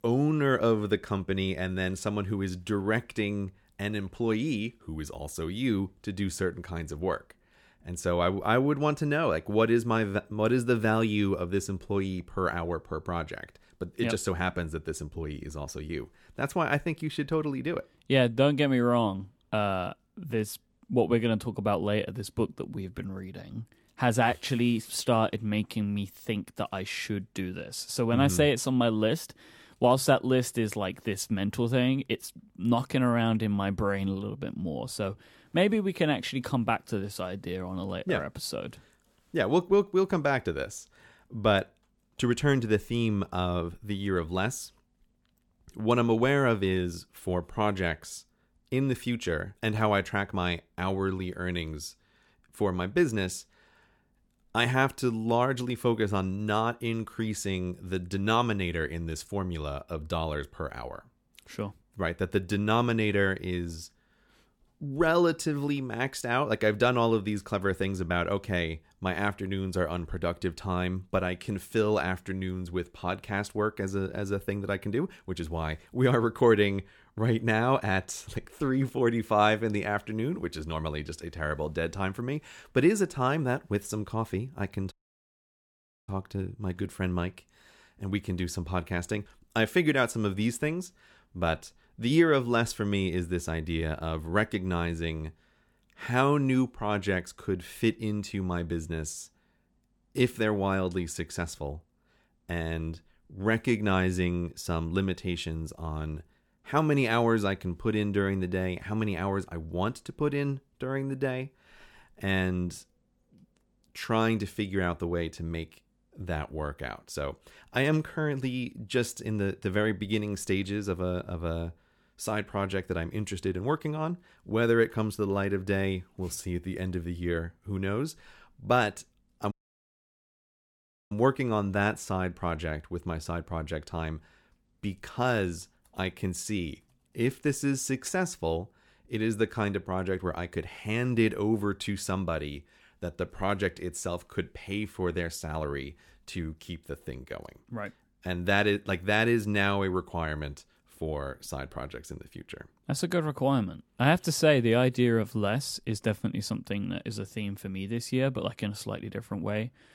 owner of the company, and then someone who is directing an employee who is also you to do certain kinds of work. And so I, I would want to know, like, what is my what is the value of this employee per hour per project? But it yep. just so happens that this employee is also you. That's why I think you should totally do it. Yeah, don't get me wrong. Uh, this what we're going to talk about later. This book that we've been reading has actually started making me think that I should do this. So when mm. I say it's on my list, whilst that list is like this mental thing, it's knocking around in my brain a little bit more. So maybe we can actually come back to this idea on a later yeah. episode. Yeah, we'll we'll we'll come back to this. But to return to the theme of the year of less. What I'm aware of is for projects in the future and how I track my hourly earnings for my business, I have to largely focus on not increasing the denominator in this formula of dollars per hour. Sure. Right? That the denominator is. Relatively maxed out. Like I've done all of these clever things about. Okay, my afternoons are unproductive time, but I can fill afternoons with podcast work as a as a thing that I can do. Which is why we are recording right now at like three forty five in the afternoon, which is normally just a terrible dead time for me. But it is a time that, with some coffee, I can talk to my good friend Mike, and we can do some podcasting. I figured out some of these things, but the year of less for me is this idea of recognizing how new projects could fit into my business if they're wildly successful and recognizing some limitations on how many hours I can put in during the day, how many hours I want to put in during the day and trying to figure out the way to make that work out. So, I am currently just in the the very beginning stages of a of a side project that i'm interested in working on whether it comes to the light of day we'll see at the end of the year who knows but i'm working on that side project with my side project time because i can see if this is successful it is the kind of project where i could hand it over to somebody that the project itself could pay for their salary to keep the thing going right and that is like that is now a requirement for side projects in the future that's a good requirement i have to say the idea of less is definitely something that is a theme for me this year but like in a slightly different way